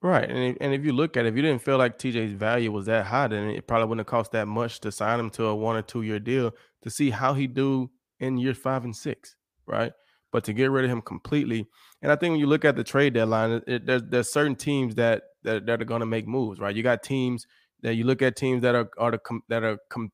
Right and, and if you look at it, if you didn't feel like TJ's value was that high then it probably wouldn't have cost that much to sign him to a one or two year deal to see how he do in year 5 and 6 right but to get rid of him completely and I think when you look at the trade deadline it, it, there's, there's certain teams that that, that are going to make moves right you got teams that you look at teams that are are the com, that are com,